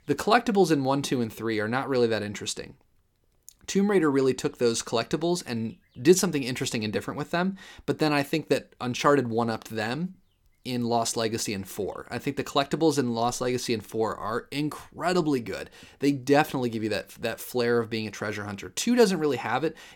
the collectibles in 1, 2, and 3 are not really that interesting. Tomb Raider really took those collectibles and did something interesting and different with them. But then I think that Uncharted one upped them in Lost Legacy and Four. I think the collectibles in Lost Legacy and Four are incredibly good. They definitely give you that, that flair of being a treasure hunter. Two doesn't really have it,